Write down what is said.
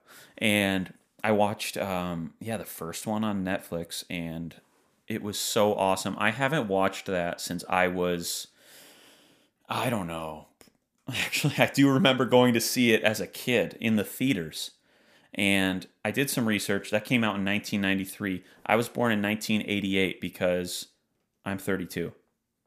And I watched, um, yeah, the first one on Netflix, and it was so awesome. I haven't watched that since I was, I don't know. Actually, I do remember going to see it as a kid in the theaters. And I did some research that came out in 1993. I was born in 1988 because I'm